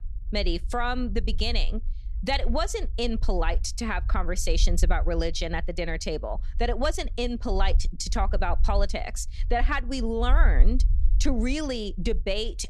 medi from the beginning that it wasn't impolite to have conversations about religion at the dinner table that it wasn't impolite to talk about politics that had we learned to really debate